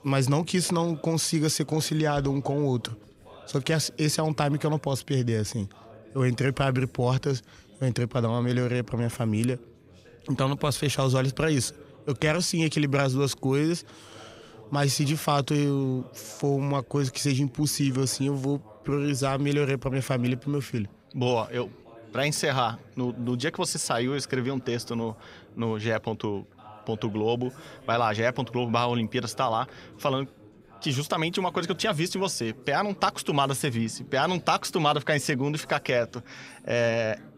mas não que isso não consiga ser conciliado um com o outro só que esse é um time que eu não posso perder assim eu entrei para abrir portas eu entrei para dar uma melhoria para minha família então não posso fechar os olhos para isso eu quero sim equilibrar as duas coisas mas se de fato eu for uma coisa que seja impossível assim eu vou priorizar melhorar para minha família e para meu filho boa eu para encerrar no, no dia que você saiu eu escrevi um texto no no GE ponto, ponto Globo, vai lá g. ponto está lá falando que justamente uma coisa que eu tinha visto em você PA não está acostumado a ser vice PA não está acostumado a ficar em segundo e ficar quieto é,